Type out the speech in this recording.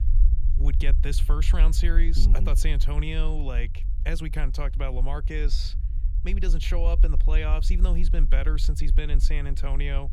Would get this first round series. Mm-hmm. I thought San Antonio, like, as we kind of talked about, Lamarcus maybe doesn't show up in the playoffs, even though he's been better since he's been in San Antonio.